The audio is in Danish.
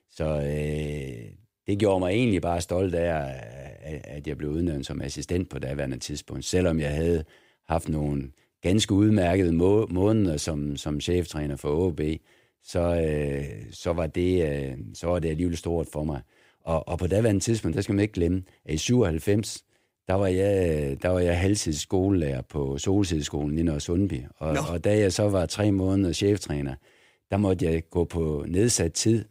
så øh, det gjorde mig egentlig bare stolt af, at, at jeg blev udnævnt som assistent på daværende tidspunkt, selvom jeg havde haft nogle ganske udmærkede må- måneder som, som cheftræner for OB, så, øh, så, var, det, øh, så var det alligevel stort for mig. Og, og på daværende tidspunkt, der skal man ikke glemme, at i 97, der var jeg, øh, der var jeg på solsidsskolen i nord Og, no. og da jeg så var tre måneder cheftræner, der måtte jeg gå på nedsat tid.